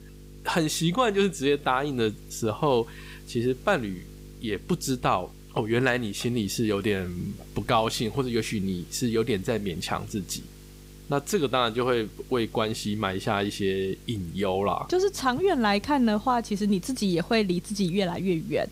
，很习惯就是直接答应的时候，其实伴侣也不知道哦，原来你心里是有点不高兴，或者也许你是有点在勉强自己，那这个当然就会为关系埋下一些隐忧啦。就是长远来看的话，其实你自己也会离自己越来越远